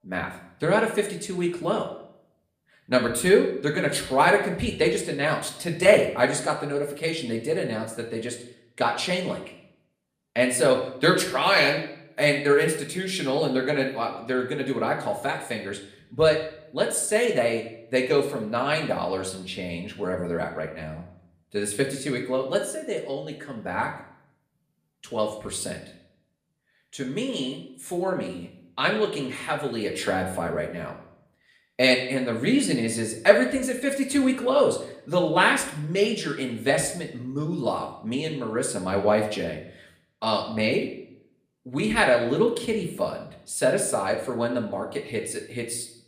math they're at a 52 week low Number 2, they're going to try to compete. They just announced today. I just got the notification. They did announce that they just got Chainlink. And so, they're trying and they're institutional and they're going to they're going to do what I call fat fingers. But let's say they they go from $9 in change wherever they're at right now to this 52 week low. Let's say they only come back 12%. To me, for me, I'm looking heavily at TradFi right now. And, and the reason is is everything's at fifty two week lows. The last major investment moolah, me and Marissa, my wife Jay, uh, made. We had a little kitty fund set aside for when the market hits hits